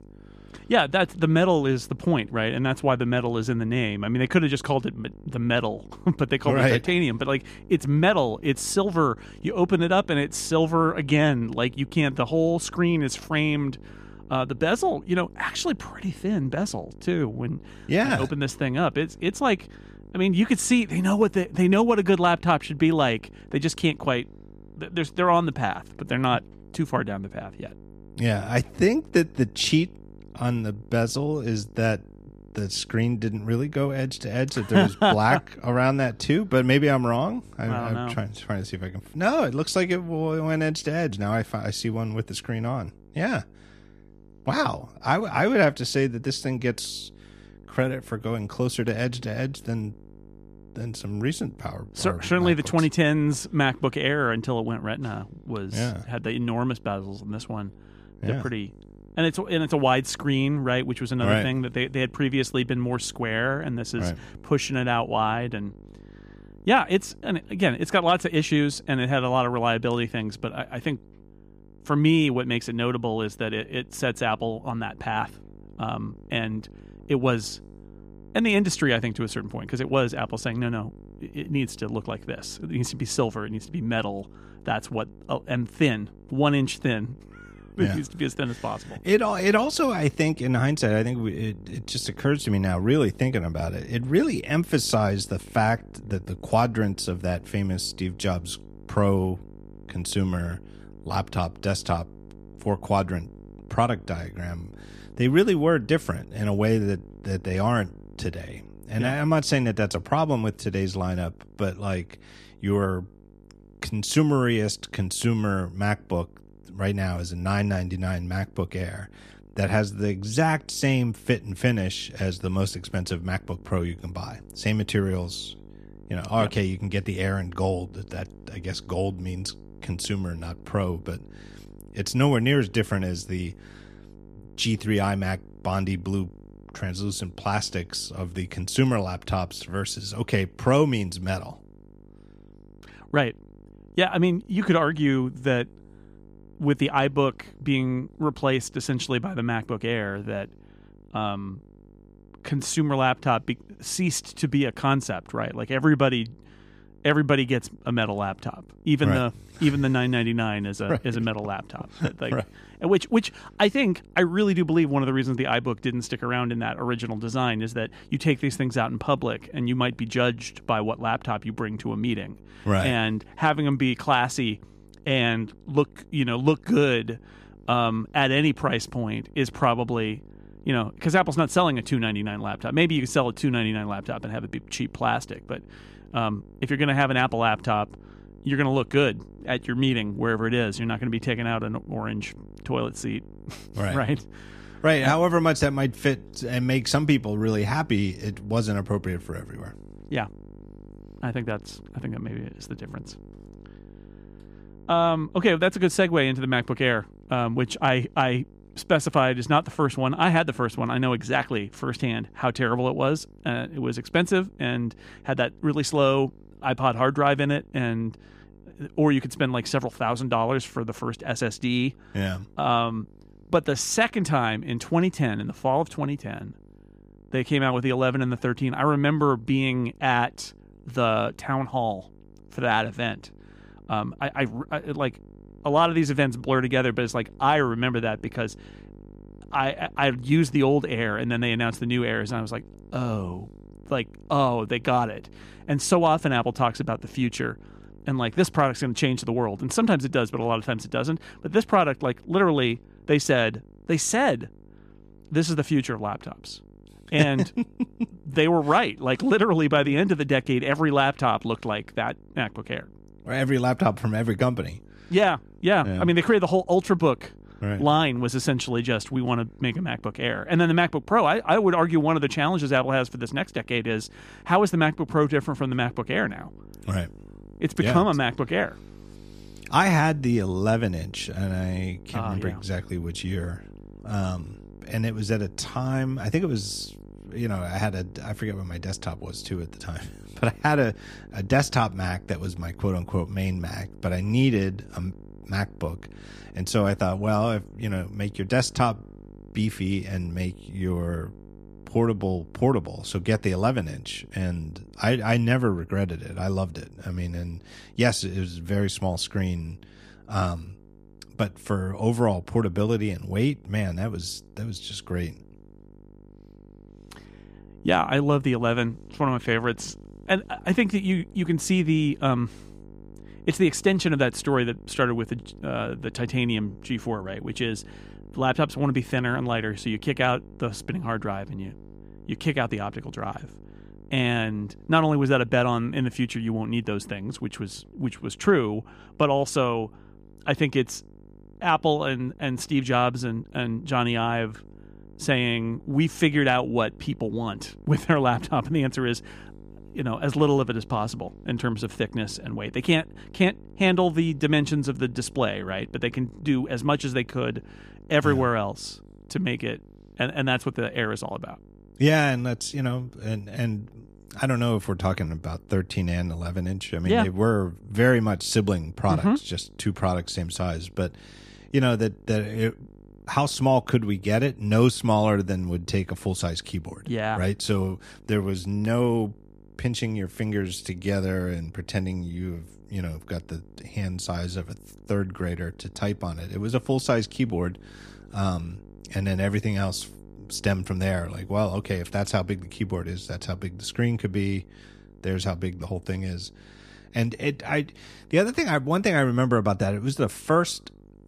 Yeah, that's the metal is the point, right? And that's why the metal is in the name. I mean, they could have just called it me- the metal, but they called right. it titanium. But like, it's metal. It's silver. You open it up, and it's silver again. Like you can't. The whole screen is framed. Uh, the bezel, you know, actually pretty thin bezel too. When yeah, I open this thing up, it's it's like. I mean, you could see they know what they they know what a good laptop should be like. They just can't quite. They're on the path, but they're not too far down the path yet. Yeah, I think that the cheat on the bezel is that the screen didn't really go edge to edge, that there was black around that too, but maybe I'm wrong. I, I I'm trying, trying to see if I can... No, it looks like it went edge to edge. Now I, fi- I see one with the screen on. Yeah. Wow. I, w- I would have to say that this thing gets credit for going closer to edge to edge than than some recent power... So certainly MacBooks. the 2010s MacBook Air until it went Retina was yeah. had the enormous bezels And this one. They're yeah. pretty... And it's, and it's a wide screen right which was another right. thing that they, they had previously been more square and this is right. pushing it out wide and yeah it's and again it's got lots of issues and it had a lot of reliability things but i, I think for me what makes it notable is that it, it sets apple on that path um, and it was and the industry i think to a certain point because it was apple saying no no it needs to look like this it needs to be silver it needs to be metal that's what and thin one inch thin yeah. It needs to be as thin as possible. It It also, I think, in hindsight, I think we, it, it just occurs to me now, really thinking about it, it really emphasized the fact that the quadrants of that famous Steve Jobs pro consumer laptop desktop four quadrant product diagram, they really were different in a way that, that they aren't today. And yeah. I, I'm not saying that that's a problem with today's lineup, but like your consumerist consumer MacBook right now is a 999 MacBook Air that has the exact same fit and finish as the most expensive MacBook Pro you can buy same materials you know oh, okay you can get the air in gold that that i guess gold means consumer not pro but it's nowhere near as different as the G3 iMac Bondi Blue translucent plastics of the consumer laptops versus okay pro means metal right yeah i mean you could argue that with the ibook being replaced essentially by the macbook air that um, consumer laptop be- ceased to be a concept right like everybody everybody gets a metal laptop even right. the even the 999 is a right. is a metal laptop like, right. and which which i think i really do believe one of the reasons the ibook didn't stick around in that original design is that you take these things out in public and you might be judged by what laptop you bring to a meeting right and having them be classy and look, you know, look good um, at any price point is probably, you know, because Apple's not selling a two ninety nine laptop. Maybe you could sell a two ninety nine laptop and have it be cheap plastic, but um, if you are going to have an Apple laptop, you are going to look good at your meeting wherever it is. You are not going to be taking out an orange toilet seat, right? right. right. And, However much that might fit and make some people really happy, it wasn't appropriate for everywhere. Yeah, I think that's. I think that maybe is the difference. Um, okay, well, that's a good segue into the MacBook Air, um, which I, I specified is not the first one. I had the first one. I know exactly firsthand how terrible it was. Uh, it was expensive and had that really slow iPod hard drive in it and or you could spend like several thousand dollars for the first SSD. Yeah. Um, but the second time in 2010, in the fall of 2010, they came out with the 11 and the 13. I remember being at the town hall for that event um I, I i like a lot of these events blur together but it's like i remember that because I, I i used the old air and then they announced the new air and i was like oh like oh they got it and so often apple talks about the future and like this product's going to change the world and sometimes it does but a lot of times it doesn't but this product like literally they said they said this is the future of laptops and they were right like literally by the end of the decade every laptop looked like that macbook air or every laptop from every company. Yeah, yeah, yeah. I mean, they created the whole ultrabook right. line. Was essentially just we want to make a MacBook Air, and then the MacBook Pro. I I would argue one of the challenges Apple has for this next decade is how is the MacBook Pro different from the MacBook Air now? Right. It's become yeah, it's- a MacBook Air. I had the 11 inch, and I can't remember uh, yeah. exactly which year. Um, and it was at a time I think it was. You know, I had a—I forget what my desktop was too at the time, but I had a, a desktop Mac that was my "quote unquote" main Mac. But I needed a MacBook, and so I thought, well, if you know, make your desktop beefy and make your portable portable. So get the eleven-inch, and I—I I never regretted it. I loved it. I mean, and yes, it was a very small screen, um, but for overall portability and weight, man, that was that was just great. Yeah, I love the eleven. It's one of my favorites, and I think that you you can see the um, it's the extension of that story that started with the uh, the titanium G4, right? Which is, the laptops want to be thinner and lighter, so you kick out the spinning hard drive and you, you kick out the optical drive, and not only was that a bet on in the future you won't need those things, which was which was true, but also, I think it's Apple and and Steve Jobs and and Johnny Ive saying we figured out what people want with their laptop and the answer is you know as little of it as possible in terms of thickness and weight they can't can't handle the dimensions of the display right but they can do as much as they could everywhere yeah. else to make it and, and that's what the air is all about yeah and that's you know and and i don't know if we're talking about 13 and 11 inch i mean yeah. they were very much sibling products mm-hmm. just two products same size but you know that that it how small could we get it no smaller than would take a full size keyboard yeah right so there was no pinching your fingers together and pretending you've you know got the hand size of a third grader to type on it it was a full size keyboard um, and then everything else stemmed from there like well okay if that's how big the keyboard is that's how big the screen could be there's how big the whole thing is and it i the other thing i one thing i remember about that it was the first